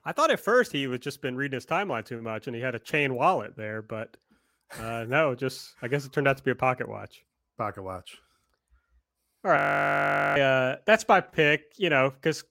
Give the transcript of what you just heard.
I thought at first he was just been reading his timeline too much and he had a chain wallet there, but uh, no, just, I guess it turned out to be a pocket watch pocket watch. All right. uh, that's by pick, you know, cause